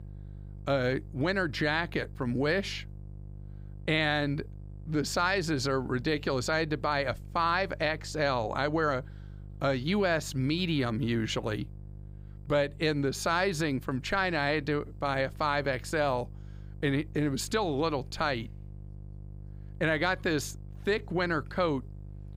a winter jacket from Wish, and the sizes are ridiculous. I had to buy a 5XL. I wear a, a US medium usually, but in the sizing from China, I had to buy a 5XL. And it was still a little tight. And I got this thick winter coat